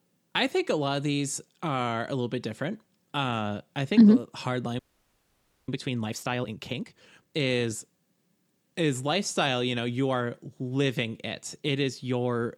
I think a lot of these are a little bit different. Uh, I think mm-hmm. the hard line between lifestyle and kink is is lifestyle, you know, you are living it. It is your